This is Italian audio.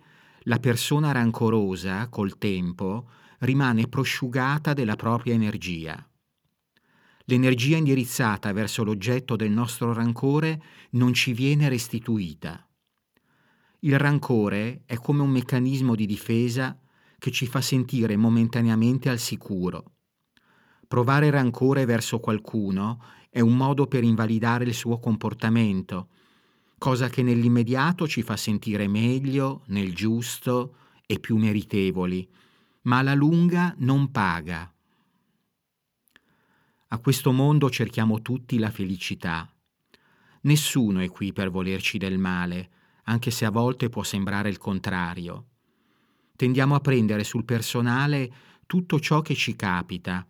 la persona rancorosa col tempo rimane prosciugata della propria energia. L'energia indirizzata verso l'oggetto del nostro rancore non ci viene restituita. Il rancore è come un meccanismo di difesa che ci fa sentire momentaneamente al sicuro. Provare rancore verso qualcuno è un modo per invalidare il suo comportamento, cosa che nell'immediato ci fa sentire meglio, nel giusto e più meritevoli, ma alla lunga non paga. A questo mondo cerchiamo tutti la felicità. Nessuno è qui per volerci del male anche se a volte può sembrare il contrario. Tendiamo a prendere sul personale tutto ciò che ci capita,